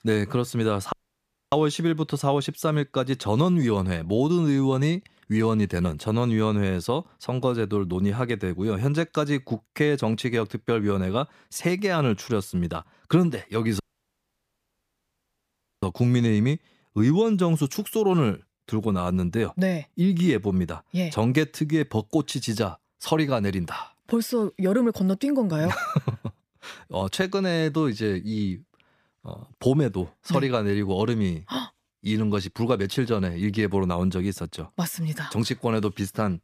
네, 그렇습니다. 4월 10일부터 4월 13일까지 전원위원회, 모든 의원이 위원이 되는 전원위원회에서 선거제도를 논의하게 되고요. 현재까지 국회 정치개혁특별위원회가 3개 안을 추렸습니다. 그런데 여기서 국민의힘이 의원정수 축소론을 들고 나왔는데요. 네. 일기보입니다 예. 정계특위의 벚꽃이 지자 서리가 내린다. 벌써 여름을 건너뛴 건가요? 어, 최근에도 이제 이 어, 봄에도 서리가 네. 내리고 얼음이 이는 것이 불과 며칠 전에 일기예보로 나온 적이 있었죠. 맞습니다. 정치권에도 비슷한